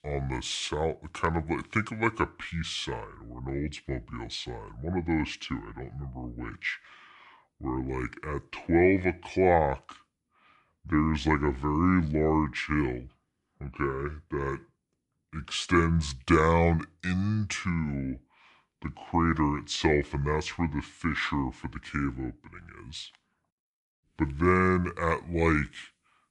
on the south, kind of like think of like a peace sign or an Oldsmobile sign, one of those two. I don't remember which. Where like at twelve o'clock, there's like a very large hill, okay, that extends down into the crater itself, and that's where the fissure for the cave opening is. But then at like